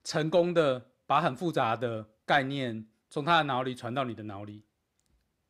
成功的把很复杂的概念从他的脑里传到你的脑里